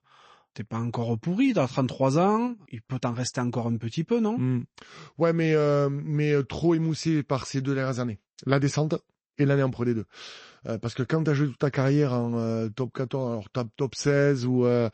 n'es pas encore pourri, tu as 33 ans. Il peut t'en rester encore un petit peu, non mmh. Oui, mais, euh, mais euh, trop émoussé par ces deux dernières années. La descente et l'année en Pro D2 euh, parce que quand tu as joué toute ta carrière en euh, Top 14 alors Top Top 16 ou, euh,